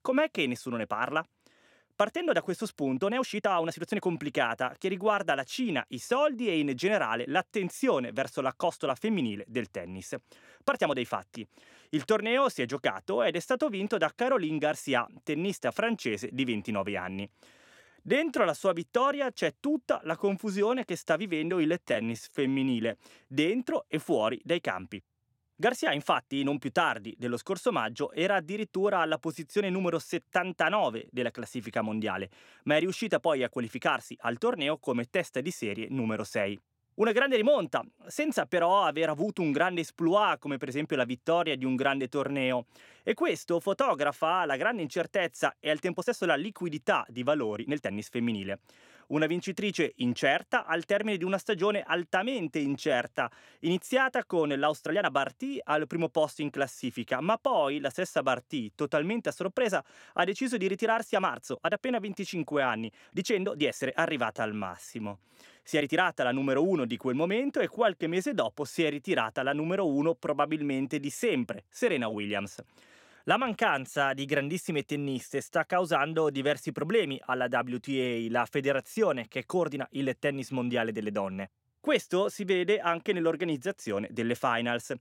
com'è che nessuno ne parla? Partendo da questo spunto ne è uscita una situazione complicata che riguarda la Cina, i soldi e in generale l'attenzione verso la costola femminile del tennis. Partiamo dai fatti. Il torneo si è giocato ed è stato vinto da Caroline Garcia, tennista francese di 29 anni. Dentro la sua vittoria c'è tutta la confusione che sta vivendo il tennis femminile, dentro e fuori dai campi. Garcia infatti non più tardi dello scorso maggio era addirittura alla posizione numero 79 della classifica mondiale, ma è riuscita poi a qualificarsi al torneo come testa di serie numero 6. Una grande rimonta, senza però aver avuto un grande esploit come per esempio la vittoria di un grande torneo. E questo fotografa la grande incertezza e al tempo stesso la liquidità di valori nel tennis femminile. Una vincitrice incerta al termine di una stagione altamente incerta, iniziata con l'australiana Barty al primo posto in classifica, ma poi la stessa Barty, totalmente a sorpresa, ha deciso di ritirarsi a marzo, ad appena 25 anni, dicendo di essere arrivata al massimo. Si è ritirata la numero uno di quel momento e qualche mese dopo si è ritirata la numero uno probabilmente di sempre, Serena Williams». La mancanza di grandissime tenniste sta causando diversi problemi alla WTA, la federazione che coordina il tennis mondiale delle donne. Questo si vede anche nell'organizzazione delle finals.